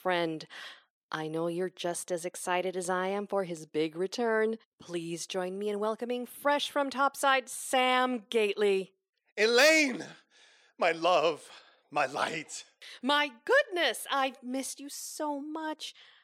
I know you're just as excited as I am for his big return. Please join me in welcoming fresh from Topside, Sam Gately. Elaine, my love, my light. My goodness, I've missed you so much